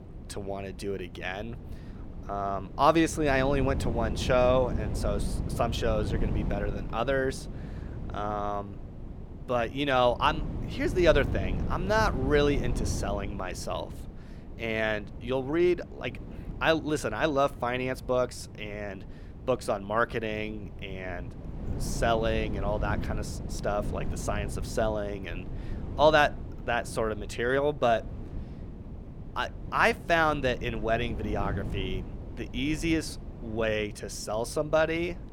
to want to do it again. Um, obviously, I only went to one show, and so s- some shows are going to be better than others. Um, but, you know, I'm here's the other thing. I'm not really into selling myself and you'll read like I listen. I love finance books and books on marketing and selling and all that kind of stuff, like the science of selling and all that that sort of material. But I, I found that in wedding videography, the easiest way to sell somebody